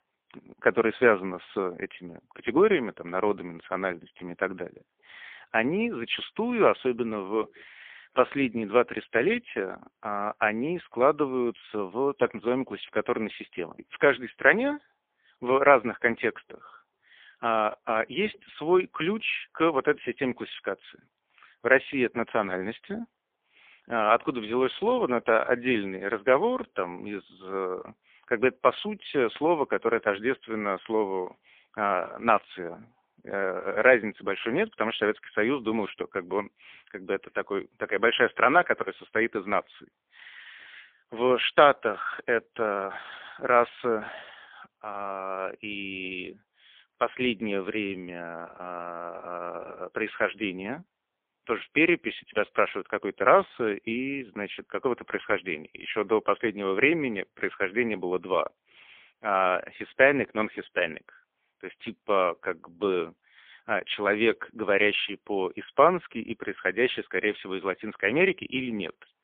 которые связаны с этими категориями, там народами, национальностями и так далее, они зачастую, особенно в последние два 3 столетия, они складываются в так называемой классификаторной системы. В каждой стране в разных контекстах есть свой ключ к вот этой системе классификации. В России это национальности. откуда взялось слово, но ну, это отдельный разговор там из, как бы это по сути слово, которое тождественно слову э, нация. Э, разницы большой нет, потому что Советский Союз думал, что как бы он, как бы это такой такая большая страна, которая состоит из наций. В Штатах это раса э, и последнее время э, происхождения. Тоже в переписи тебя спрашивают, какой ты раса и, значит, какого ты происхождения. Еще до последнего времени происхождение было два. Hispanic, non-Hispanic. То есть типа как бы человек, говорящий по-испански и происходящий, скорее всего, из Латинской Америки или нет.